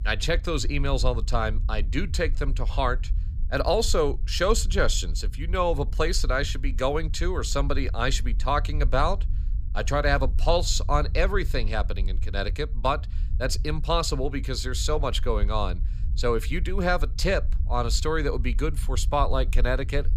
I check those emails all the time. I do take them to heart. And also show suggestions. If you know of a place that I should be going to or somebody I should be talking about, I try to have a pulse on everything happening in Connecticut, but that's impossible because there's so much going on. So if you do have a tip on a story that would be good for Spotlight Connecticut,